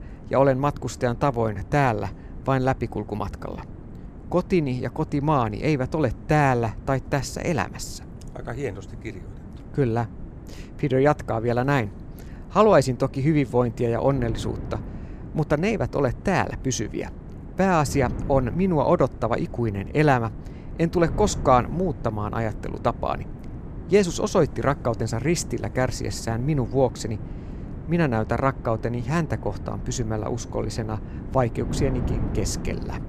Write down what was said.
ja olen matkustajan tavoin täällä, vain läpikulkumatkalla. Kotini ja kotimaani eivät ole täällä tai tässä elämässä. Aika hienosti kirjoitettu. Kyllä. Peter jatkaa vielä näin. Haluaisin toki hyvinvointia ja onnellisuutta, mutta ne eivät ole täällä pysyviä. Pääasia on minua odottava ikuinen elämä, en tule koskaan muuttamaan ajattelutapaani. Jeesus osoitti rakkautensa ristillä kärsiessään minun vuokseni. Minä näytän rakkauteni häntä kohtaan pysymällä uskollisena vaikeuksienikin keskellä.